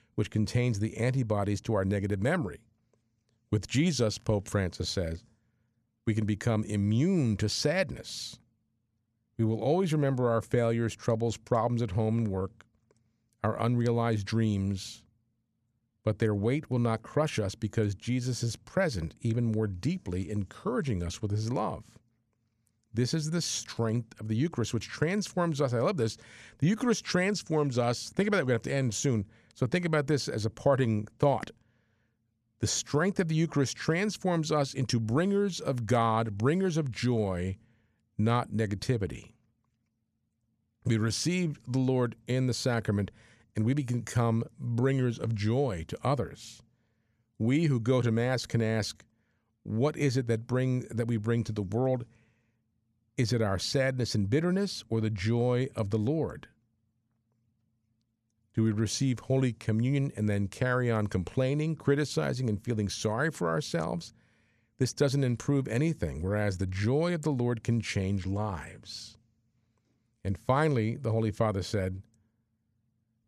which contains the antibodies to our negative memory with jesus pope francis says we can become immune to sadness we will always remember our failures troubles problems at home and work our unrealized dreams but their weight will not crush us because jesus is present even more deeply encouraging us with his love this is the strength of the eucharist which transforms us i love this the eucharist transforms us think about it we're going to have to end soon so think about this as a parting thought the strength of the eucharist transforms us into bringers of god bringers of joy not negativity we received the lord in the sacrament. And we become bringers of joy to others. We who go to Mass can ask, What is it that, bring, that we bring to the world? Is it our sadness and bitterness, or the joy of the Lord? Do we receive Holy Communion and then carry on complaining, criticizing, and feeling sorry for ourselves? This doesn't improve anything, whereas the joy of the Lord can change lives. And finally, the Holy Father said,